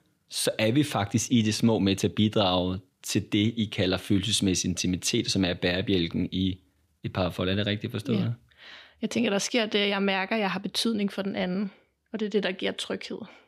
så er vi faktisk i det små med at bidrage til det, I kalder følelsesmæssig intimitet, som er bærbjælken i et par forhold. Er det rigtigt forstået? Ja. Jeg tænker, der sker det, at jeg mærker, at jeg har betydning for den anden, og det er det, der giver tryghed.